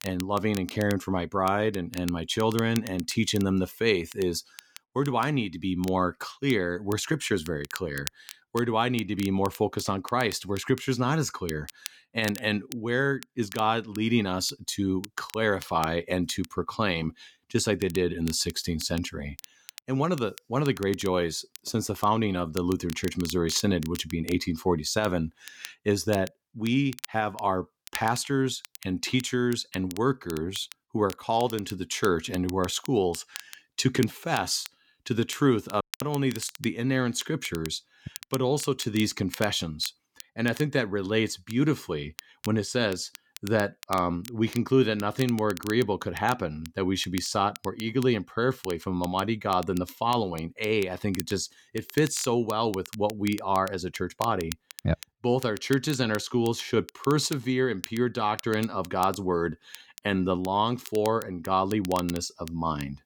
and loving and caring for my bride and, and my children and teaching them the faith is. Where do I need to be more clear? Where Scripture is very clear. Where do I need to be more focused on Christ? Where Scripture is not as clear, and and where is God leading us to clarify and to proclaim, just like they did in the 16th century, and one of the one of the great joys since the founding of the Lutheran Church Missouri Synod, which would be in 1847, is that we have our pastors and teachers and workers who are called into the church and to our schools to confess to the truth of not only the, the inerrant scriptures, but also to these confessions. And I think that relates beautifully when it says that um, we conclude that nothing more agreeable could happen, that we should be sought more eagerly and prayerfully from Almighty God than the following. A, I think it just, it fits so well with what we are as a church body. Yep. Both our churches and our schools should persevere in pure doctrine of God's word and the long for and godly oneness of mind.